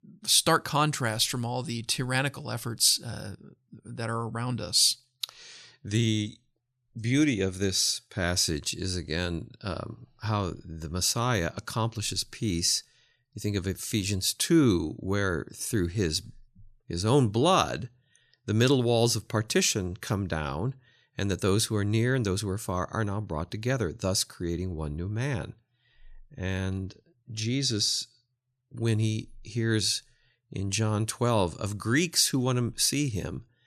stark contrast from all the tyrannical efforts uh, that are around us. The beauty of this passage is again um, how the Messiah accomplishes peace. You think of Ephesians 2, where through his, his own blood, the middle walls of partition come down. And that those who are near and those who are far are now brought together, thus creating one new man. And Jesus, when he hears in John 12 of Greeks who want to see him,